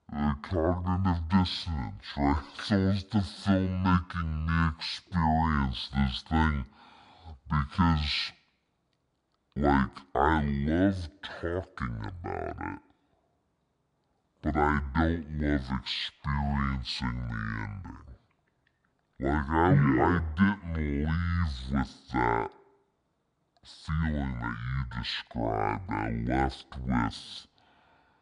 the cognitive dissonance, right? It's almost the filmmaking me experience this thing, because like I love talking about it. But I don't love experiencing the ending. Like I, yeah. I didn't leave with that feeling that you described. I left with